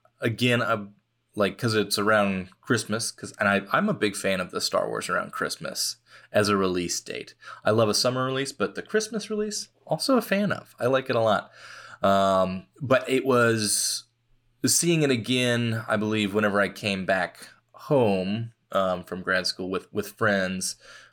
Again, I like because it's around Christmas. Because and I, I'm a big fan of the Star Wars around Christmas as a release date. I love a summer release, but the Christmas release, also a fan of. I like it a lot. Um, but it was seeing it again. I believe whenever I came back home um, from grad school with with friends,